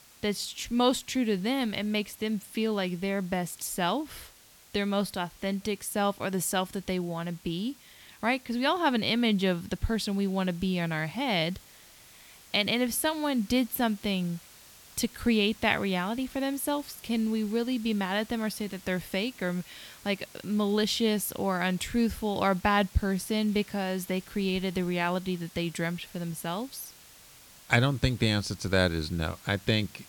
that's tr- most true to them and makes them feel like their best self their most authentic self or the self that they want to be right because we all have an image of the person we want to be on our head and, and if someone did something to create that reality for themselves? Can we really be mad at them or say that they're fake or like malicious or untruthful or a bad person because they created the reality that they dreamt for themselves? I don't think the answer to that is no. I think